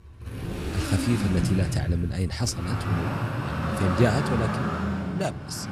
الخفيفه التي لا تعلم من اين حصلت يعني من فين جاءت ولكن لا باس